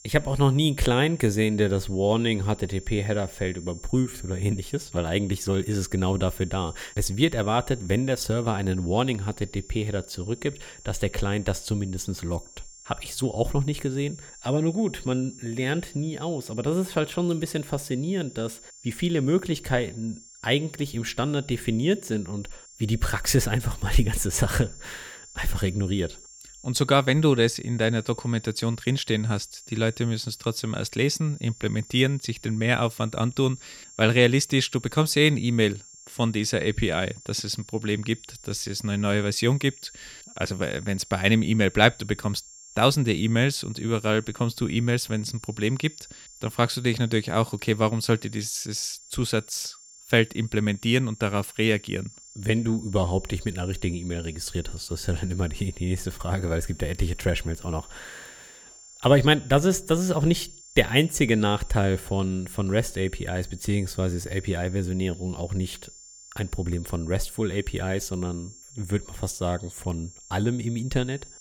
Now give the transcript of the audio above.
Ich habe auch noch nie einen Client gesehen, der das Warning HTTP-Header-Feld überprüft oder ähnliches, weil eigentlich soll ist es genau dafür da. Es wird erwartet, wenn der Server einen Warning HTTP-Header zurückgibt, dass der Client das zumindest loggt. Habe ich so auch noch nicht gesehen. Aber nur gut, man lernt nie aus. Aber das ist halt schon so ein bisschen faszinierend, dass wie viele Möglichkeiten eigentlich im Standard definiert sind und wie die Praxis einfach mal die ganze Sache einfach ignoriert. Und sogar wenn du das in deiner Dokumentation drinstehen hast, die Leute müssen es trotzdem erst lesen, implementieren, sich den Mehraufwand antun, weil realistisch, du bekommst jeden ja eine E-Mail von dieser API, dass es ein Problem gibt, dass es eine neue Version gibt. Also wenn es bei einem E-Mail bleibt, du bekommst tausende E-Mails und überall bekommst du E-Mails, wenn es ein Problem gibt, dann fragst du dich natürlich auch, okay, warum sollte dieses Zusatz. Implementieren und darauf reagieren. Wenn du überhaupt dich mit einer richtigen E-Mail registriert hast, das ist ja dann immer die, die nächste Frage, weil es gibt ja etliche Trashmails auch noch. Aber ich meine, das ist, das ist auch nicht der einzige Nachteil von, von REST-APIs, beziehungsweise ist API-Versionierung auch nicht ein Problem von RESTful APIs, sondern, würde man fast sagen, von allem im Internet.